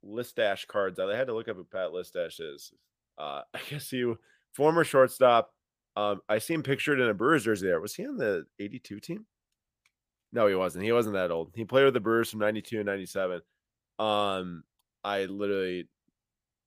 Listache cards? I had to look up who Pat Listache is. Uh, I guess you – former shortstop. Um, I see him pictured in a Brewers jersey There was he on the '82 team? No, he wasn't. He wasn't that old. He played with the Brewers from '92 to '97." I literally,